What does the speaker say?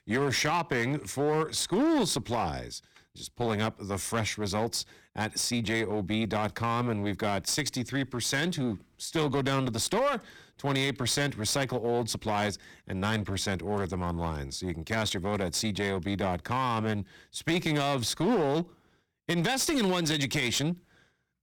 your shopping for school supplies? Just pulling up the fresh results at cjob.com. And we've got 63% who still go down to the store, 28% recycle old supplies, and 9% order them online. So you can cast your vote at cjob.com. And speaking of school, investing in one's education